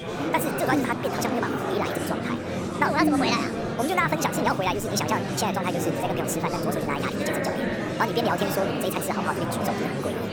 。但是这个状态就是他变得好像没有办法回来这个状态、嗯。那我要怎么回来啊？嗯我们就跟大家分享，其实你要回来就是你想象，你现在的状态就是你在跟朋友吃饭，但左手一直拿哑铃的健身教练，然后你边聊天说你们这一餐吃的好不好，一边举重，就是很诡异